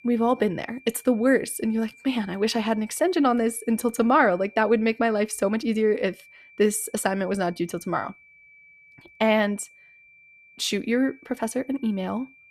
we've all been there. It's the worst. And you're like, "Man, I wish I had an extension on this until tomorrow. Like that would make my life so much easier if this assignment was not due till tomorrow." And shoot your professor an email